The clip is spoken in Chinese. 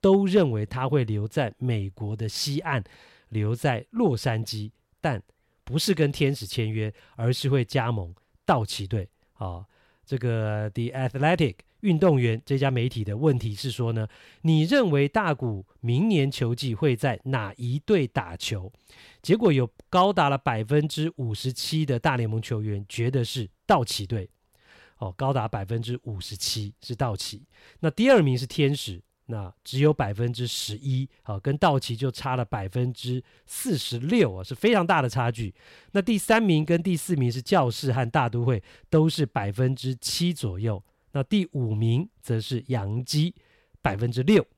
都认为他会留在美国的西岸，留在洛杉矶，但不是跟天使签约，而是会加盟道奇队。啊、哦，这个 The Athletic 运动员这家媒体的问题是说呢，你认为大谷明年球季会在哪一队打球？结果有高达了百分之五十七的大联盟球员觉得是道奇队。哦，高达百分之五十七是道奇，那第二名是天使，那只有百分之十一，啊，跟道奇就差了百分之四十六啊，是非常大的差距。那第三名跟第四名是教士和大都会，都是百分之七左右。那第五名则是杨基，百分之六